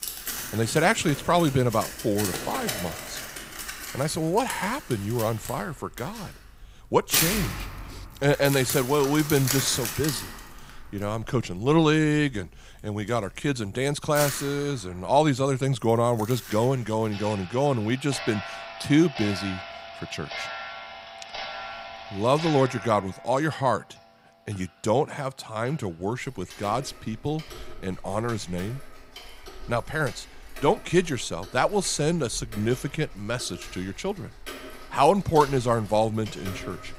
and they said actually it's probably been about four to five months and i said well what happened you were on fire for god what changed? And they said, well, we've been just so busy. You know, I'm coaching Little League and, and we got our kids in dance classes and all these other things going on. We're just going, going, going, and going. And we've just been too busy for church. Love the Lord your God with all your heart and you don't have time to worship with God's people and honor his name. Now, parents, don't kid yourself. That will send a significant message to your children. How important is our involvement in church?